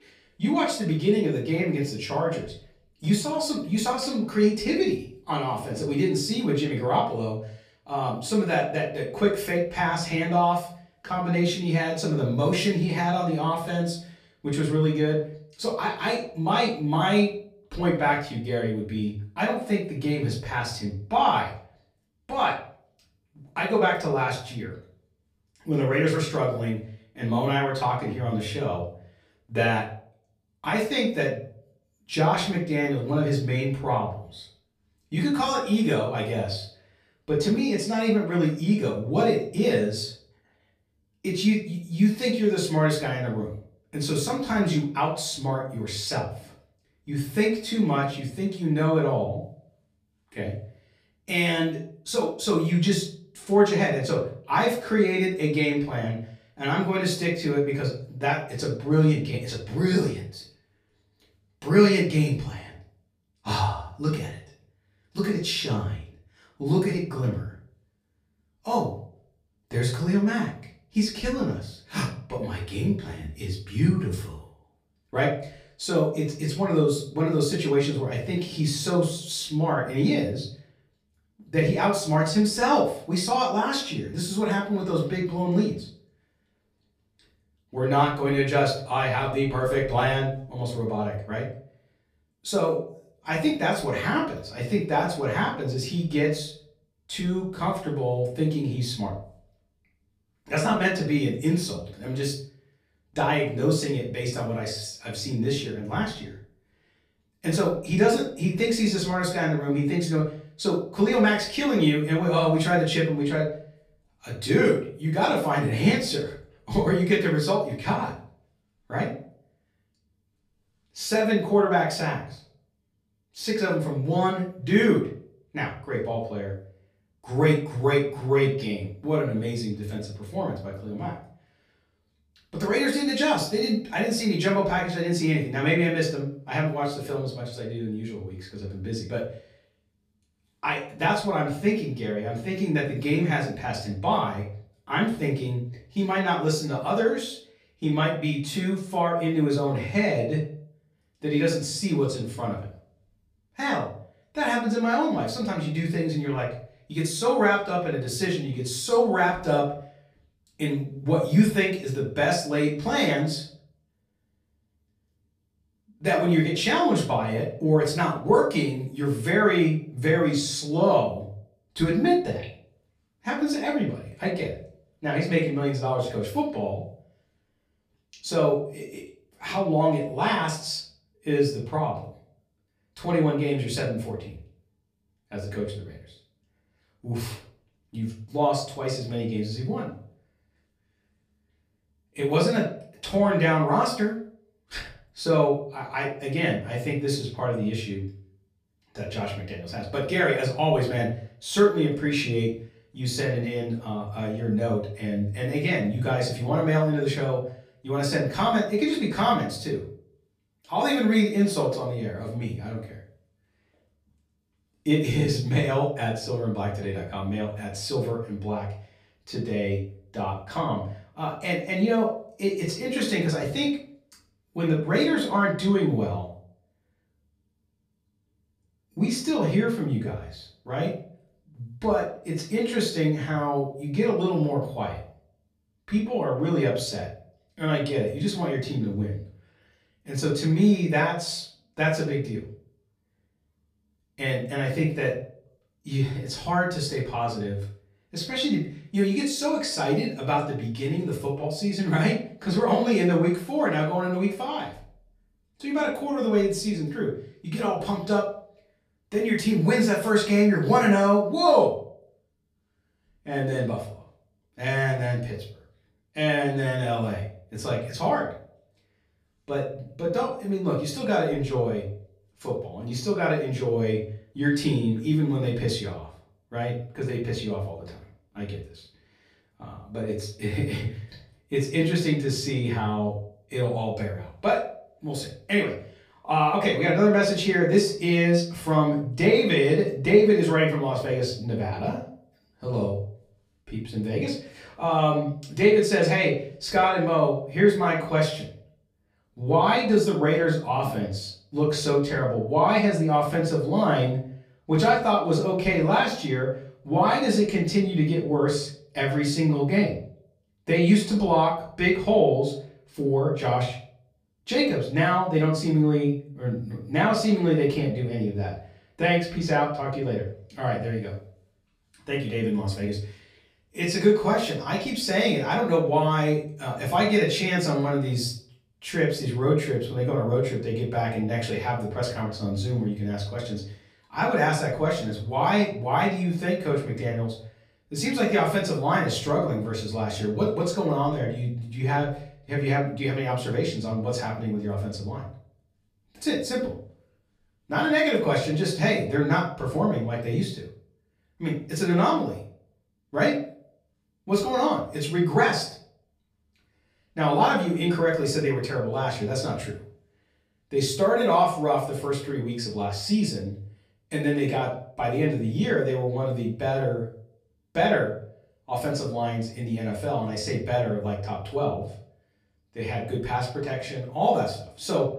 you watch the beginning of the game against the chargers you saw some you saw some creativity on offense that we didn't see with jimmy garoppolo um, some of that, that that quick fake pass handoff combination he had some of the motion he had on the offense which was really good so I, I my my point back to you gary would be i don't think the game has passed him by but i go back to last year when the raiders were struggling and mo and i were talking here on the show that i think that josh mcdaniel's one of his main problems you could call it ego i guess but to me it's not even really ego what it is it's you. You think you're the smartest guy in the room, and so sometimes you outsmart yourself. You think too much. You think you know it all, okay? And so, so you just forge ahead. And so, I've created a game plan, and I'm going to stick to it because that it's a brilliant game. It's a brilliant, brilliant game plan. Ah, oh, look at it. Look at it shine. Look at it glimmer. Oh, there's Khalil Mack he's killing us but my game plan is beautiful right so it's it's one of those one of those situations where i think he's so smart and he is that he outsmarts himself we saw it last year this is what happened with those big blown leads we're not going to just i have the perfect plan almost robotic right so i think that's what happens i think that's what happens is he gets too comfortable thinking he's smart that's not meant to be an insult i'm just diagnosing it based on what i've seen this year and last year and so he doesn't he thinks he's the smartest guy in the room he thinks you know so khalil max killing you and we oh we tried to chip uh, him we tried a dude you gotta find an answer or you get the result you got right seven quarterback sacks six of them from one dude now great ball player great great great game what an amazing defensive performance by cleo mack but the raiders didn't adjust they didn't i didn't see any jumbo package i didn't see anything now maybe i missed him. i haven't watched the film as much as i do in usual weeks because i've been busy but i that's what i'm thinking gary i'm thinking that the game hasn't passed him by i'm thinking he might not listen to others he might be too far into his own head that he doesn't see what's in front of him hell that happens in my own life sometimes you do things and you're like you get so wrapped up in a decision, you get so wrapped up in what you think is the best laid plans that when you get challenged by it or it's not working, you're very, very slow to admit that. It happens to everybody. I get it. Now, he's making millions of dollars to coach football. So, it, it, how long it lasts is the problem. 21 games, you're 7 14 as the coach of the Raiders oof, you've lost twice as many games as you've won. It wasn't a torn down roster. so I, I again I think this is part of the issue that Josh McDaniels has. But Gary, as always, man, certainly appreciate you sending in uh, uh, your note. And and again, you guys, if you want to mail into the show, you want to send comments, it could just be comments too. I'll even read insults on the air of me. I don't care. It is mail at silverandblacktoday.com. Mail at silverandblacktoday.com. Uh, and, and, you know, it, it's interesting because I think when the Raiders aren't doing well, we still hear from you guys, right? But it's interesting how you get a little more quiet. People are really upset. And I get it. You just want your team to win. And so to me, that's that's a big deal. And, and i think that you, it's hard to stay positive especially the, you know you get so excited about the beginning of the football season right because we're only in the week four now going into week five so you're about a quarter of the way of the season through you get all pumped up then your team wins that first game you're 1-0 whoa and then buffalo and then pittsburgh and then la it's like it's hard but but don't i mean look you still got to enjoy Football and you still got to enjoy your team even when they piss you off, right? Because they piss you off all the time. I get this, uh, but it's it, it's interesting to see how it'll all bear out. But we'll see anyway. Uh, okay, we got another message here. This is from David. David is writing from Las Vegas, Nevada. Hello, peeps in Vegas. Um, David says, "Hey, Scott and Mo, here's my question: Why does the Raiders' offense?" Looks so terrible. Why has the offensive line, which I thought was okay last year, why does it continue to get worse every single game? They used to block big holes for Josh Jacobs. Now they don't seemingly, or now seemingly they can't do any of that. Thanks. Peace out. Talk to you later. All right. There you go. Thank you, David in Las Vegas. It's a good question. I keep saying it. I don't know why, uh, if I get a chance on one of these. Trips, these road trips. When they go on a road trip, they get back and actually have the press conference on Zoom where you can ask questions. I would ask that question: Is why? Why do you think Coach McDaniel's? It seems like the offensive line is struggling versus last year. What, what's going on there? Do you, do you have? Have you have? Do you have any observations on what's happening with your offensive line? That's it. Simple. Not a negative question. Just hey, they're not performing like they used to. I mean, it's an anomaly, right? What's going on? It's regressed. Now a lot of you incorrectly said they were terrible last year. That's not true. They started off rough the first 3 weeks of last season and then they got by the end of the year they were one of the better better offensive lines in the NFL and I say better like top 12. They had good pass protection, all that stuff. So